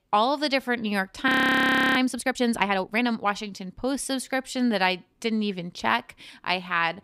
all of the different New York Times subscriptions, I had a random Washington Post subscription that I didn't even check. I had